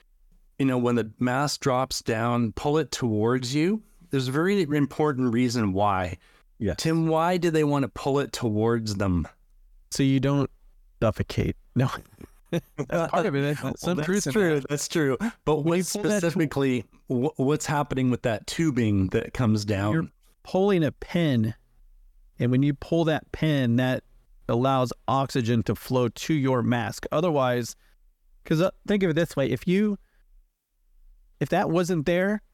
you know, when the mask drops down, pull it towards you. There's a very important reason why, yeah, Tim. Why do they want to pull it towards them, so you don't suffocate? No, that's, well, of it. Well, some that's true. It. That's true. But what specifically? T- what's happening with that tubing that comes down? You're pulling a pin, and when you pull that pin, that allows oxygen to flow to your mask. Otherwise, because uh, think of it this way: if you, if that wasn't there.